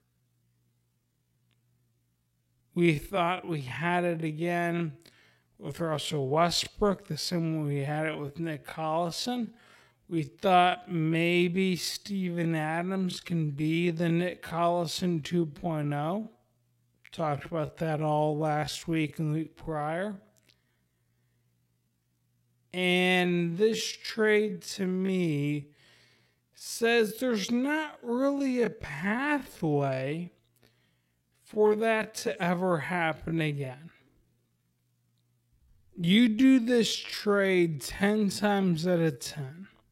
We thought we had it again with Russell Westbrook, the same way we had it with Nick Collison. We thought maybe Steven Adams can be the Nick Collison 2.0. Talked about that all last week and the week prior. And this trade to me says there's not really a pathway for that to ever happen again. You do this trade 10 times out of 10.